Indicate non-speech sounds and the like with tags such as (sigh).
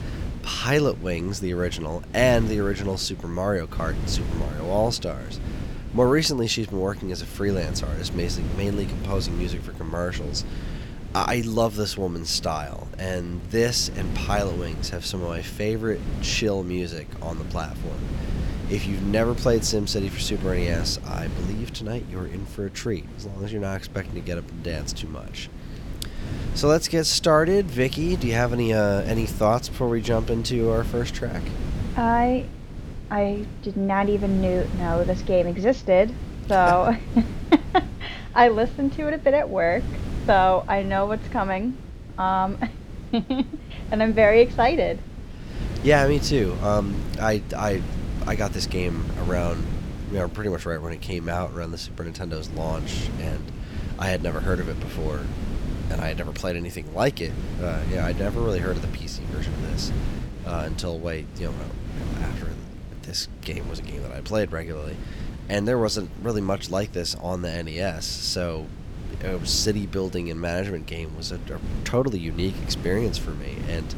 Pilot Wings, the original, and the original Super Mario Kart and Super Mario All Stars. More recently, she's been working as a freelance artist, mainly composing music for commercials i love this woman's style and this and pilot wings have some of my favorite chill music on the platform if you've never played SimCity for super nes i believe tonight you're in for a treat as long as you're not expecting to get up and dance too much so let's get started vicki do you have any uh any thoughts before we jump into our first track i i did not even know no, this game existed so (laughs) (laughs) i listened to it a bit at work so I know what's coming, um, (laughs) and I'm very excited. Yeah, me too. Um, I I I got this game around you know, pretty much right when it came out around the Super Nintendo's launch, and I had never heard of it before, and I had never played anything like it. Uh, yeah, I'd never really heard of the PC version of this uh, until way, you, know, when I, you know after the, this game was a game that I played regularly, and there wasn't really much like this on the NES, so city building and management game was a, a totally unique experience for me, and